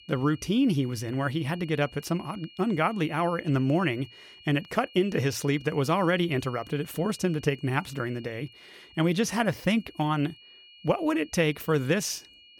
the routine he was in, where he had to get up at some ungodly hour in the morning, and it cut into his sleep that was already interrupted. It forced him to take naps during the day, and we just had to think on. What would it take for this